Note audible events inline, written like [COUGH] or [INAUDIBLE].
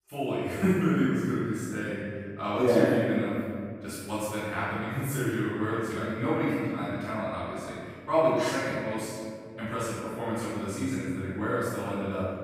fully [LAUGHS] that he was going to be staying uh what's yeah. your view been of. Just what's been happening with Sergio Aguero this year? I mean, nobody can deny the talent. Obviously, probably the second most [LAUGHS] impressive performance over the season is that Aguero still ended up.